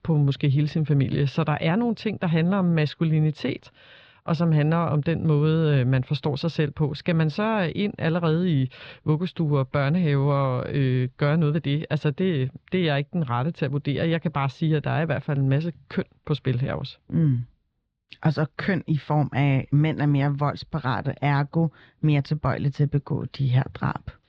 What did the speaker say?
på måske hele sin familie, så der er nogle ting, der handler om maskulinitet, og som handler om den måde, man forstår sig selv på. Skal man så ind allerede i vuggestuer og børnehaver og øh, gøre noget ved det? Altså det, det er jeg ikke den rette til at vurdere. Jeg kan bare sige, at der er i hvert fald en masse køn på spil her også. Mm. Og så køn i form af mænd er mere voldsparate, ergo mere tilbøjelige til at begå de her drab?